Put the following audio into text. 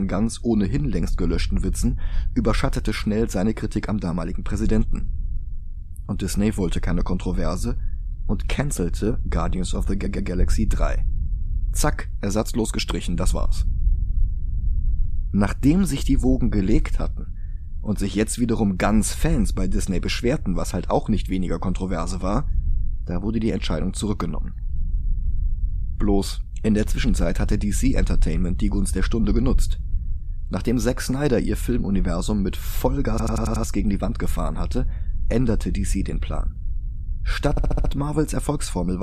ganz ohnehin längst gelöschten Witzen überschattete schnell seine Kritik am damaligen Präsidenten. Und Disney wollte keine Kontroverse und cancelte Guardians of the Galaxy 3. Zack, ersatzlos gestrichen, das war's. Nachdem sich die Wogen gelegt hatten und sich jetzt wiederum ganz Fans bei Disney beschwerten, was halt auch nicht weniger kontroverse war, da wurde die Entscheidung zurückgenommen. Bloß in der Zwischenzeit hatte DC Entertainment die Gunst der Stunde genutzt. Nachdem Sechs Snyder ihr Filmuniversum mit Vollgas gegen die Wand gefahren hatte, änderte DC den Plan. Statt Marvels Erfolgsformel